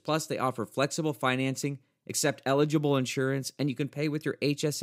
plus, they offer flexible financing, accept eligible insurance, and you can pay with your